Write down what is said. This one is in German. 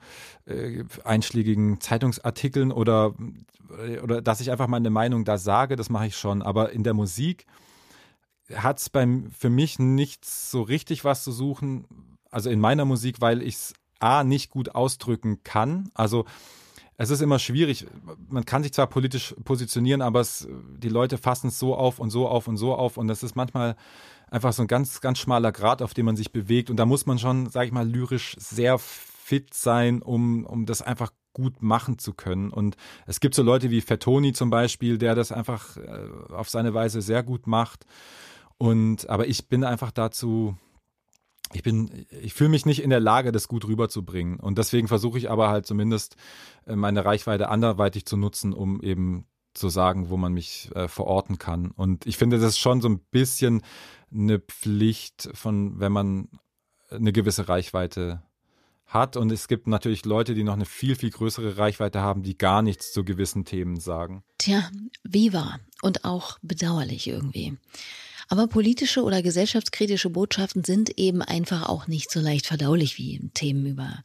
äh, einschlägigen Zeitungsartikeln oder oder dass ich einfach meine Meinung da sage, das mache ich schon. Aber in der Musik hat es für mich nicht so richtig was zu suchen. Also in meiner Musik, weil ich es A nicht gut ausdrücken kann. Also es ist immer schwierig. Man kann sich zwar politisch positionieren, aber es, die Leute fassen es so auf und so auf und so auf. Und das ist manchmal einfach so ein ganz, ganz schmaler Grad, auf dem man sich bewegt. Und da muss man schon, sage ich mal, lyrisch sehr fit sein, um, um das einfach gut machen zu können. Und es gibt so Leute wie Fettoni zum Beispiel, der das einfach auf seine Weise sehr gut macht. Und, aber ich bin einfach dazu, ich bin, ich fühle mich nicht in der Lage, das gut rüberzubringen. Und deswegen versuche ich aber halt zumindest meine Reichweite anderweitig zu nutzen, um eben zu sagen, wo man mich äh, verorten kann. Und ich finde, das ist schon so ein bisschen eine Pflicht von, wenn man eine gewisse Reichweite hat. Und es gibt natürlich Leute, die noch eine viel, viel größere Reichweite haben, die gar nichts zu gewissen Themen sagen. Tja, wie wahr. Und auch bedauerlich irgendwie. Aber politische oder gesellschaftskritische Botschaften sind eben einfach auch nicht so leicht verdaulich wie Themen über